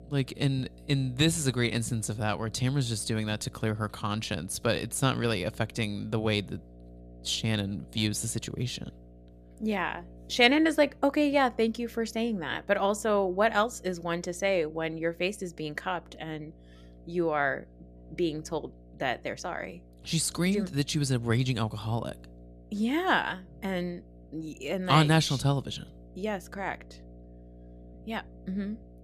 like in in this is a great instance of that where Tamara's just doing that to clear her conscience but it's not really affecting the way that Shannon views the situation. Yeah. Shannon is like, "Okay, yeah, thank you for saying that." But also, what else is one to say when your face is being cupped and you are being told that they're sorry? She screamed so- that she was a raging alcoholic. Yeah. And and like, on national television. She- yes, correct. Yeah, mhm.